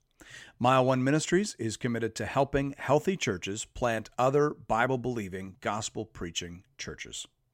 Mile One Ministries is committed to helping healthy churches plant other Bible believing, gospel preaching churches.